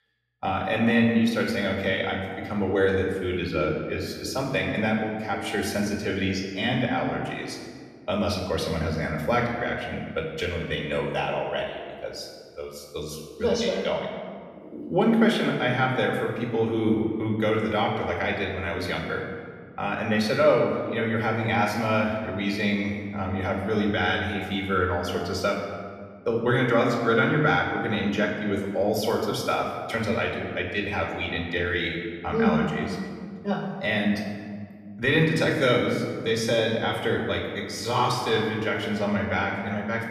and then you start saying, okay, I've become aware that food is a is, is something, and that will capture sensitivities and allergies, unless of course someone has an anaphylactic reaction, but generally they know that already because those those really get you right. going. One question I have there for people who who go to the doctor like I did when I was younger. Uh, and they said, "Oh, you know, you're having asthma. You're wheezing. Um, you have really bad hay fever and all sorts of stuff. We're going to draw this grid on your back. We're going to inject you with all sorts of stuff." It turns out I do. I did have wheat and dairy um, mm. allergies, yeah. and they didn't detect those. They said after like exhaustive injections on my back, and my back